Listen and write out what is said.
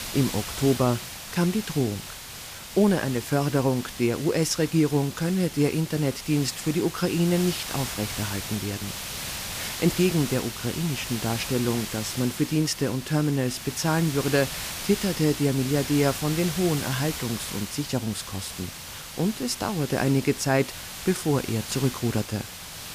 im Oktober kam die Drohung. Ohne eine Förderung der US-Regierung könne der Internetdienst für die Ukraine nicht aufrechterhalten werden. Entgegen der ukrainischen Darstellung, dass man für Dienste und Terminals bezahlen würde, titterte der Milliardär von den hohen Erhaltungs- und Sicherungskosten, und es dauerte einige Zeit, bevor er zurückruderte.